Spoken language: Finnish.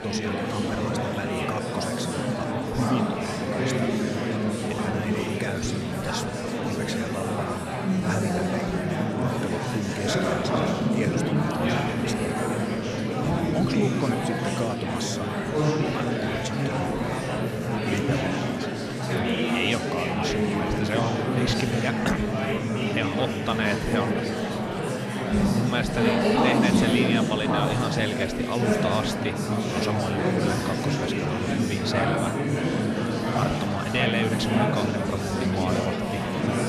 tosiaankin tamperilaisten väliin kakkoseksi, mutta hyvin todennäköistä että näin ei käy, silloin pitäisi Ilveksen ja Tapparan hävitä ne muutottelut kuin keskinäisensä, jolloin tietysti menee toiselle pisteet. Onko Lukko nyt sitten kaatumassa Arttium Tsakidulin ylipeluttamiseen? Ei ole kaatumassa mun mielestä. Se on riski, minkä he on ottaneet. He on mun mielestäni tehneet sen linjanvalinnan ihan selkeästi alusta asti. Se on Samuel Jukurille kakkosveskarille ollut hyvin selvä Arttoma edelleen 92 prosentin maalivahti.